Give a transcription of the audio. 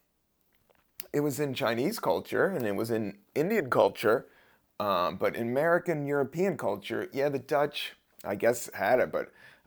it was in chinese culture and it was in indian culture. Um, but in american, european culture, yeah, the dutch, i guess, had it. but